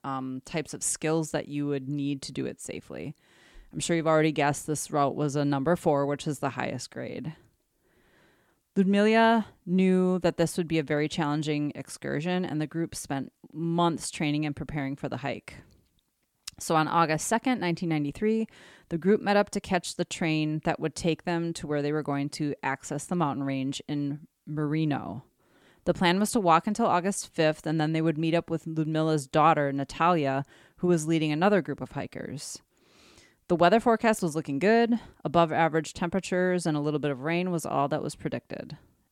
um, types of skills that you would need to do it safely. I'm sure you've already guessed this route was a number four, which is the highest grade. Ludmilla knew that this would be a very challenging excursion, and the group spent months training and preparing for the hike. So on August 2nd, 1993, the group met up to catch the train that would take them to where they were going to access the mountain range in Marino. The plan was to walk until August 5th and then they would meet up with Ludmilla's daughter, Natalia, who was leading another group of hikers. The weather forecast was looking good, above average temperatures and a little bit of rain was all that was predicted.